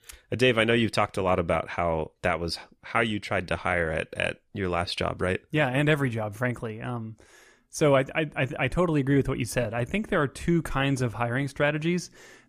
Uh, Dave, I know you've talked a lot about how that was how you tried to hire at at your last job, right? Yeah, and every job, frankly. Um, so I, I I totally agree with what you said. I think there are two kinds of hiring strategies.